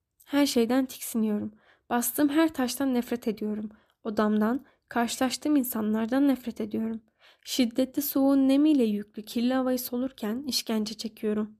Her şeyden tiksiniyorum. Bastığım her taştan nefret ediyorum. Odamdan, karşılaştığım insanlardan nefret ediyorum. Şiddetli soğuğun nemiyle yüklü kirli havayı solurken işkence çekiyorum.